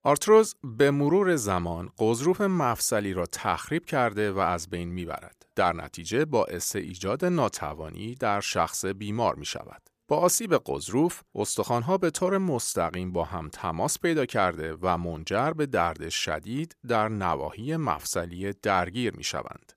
آرتروز به مرور زمان قذروف مفصلی را تخریب کرده و از بین می برد. در نتیجه باعث ایجاد ناتوانی در شخص بیمار می شود. با آسیب قذروف استخانها به طور مستقیم با هم تماس پیدا کرده و منجر به درد شدید در نواحی مفصلی درگیر می شود.